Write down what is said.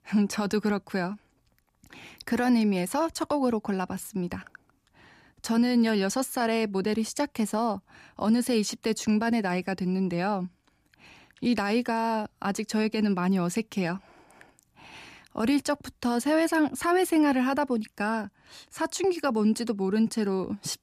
저도 그렇고요. 그런 의미에서 첫 곡으로 골라봤습니다. 저는 16살에 모델이 시작해서 어느새 20대 중반의 나이가 됐는데요. 이 나이가 아직 저에게는 많이 어색해요. 어릴 적부터 사회생활을 하다 보니까 사춘기가 뭔지도 모른 채로